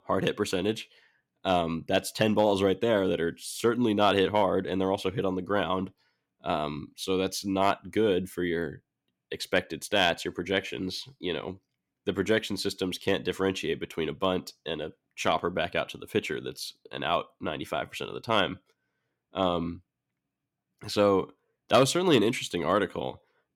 hard hit percentage um that's 10 balls right there that are certainly not hit hard and they're also hit on the ground um so that's not good for your expected stats your projections you know the projection systems can't differentiate between a bunt and a chopper back out to the pitcher that's an out 95% of the time um so that was certainly an interesting article,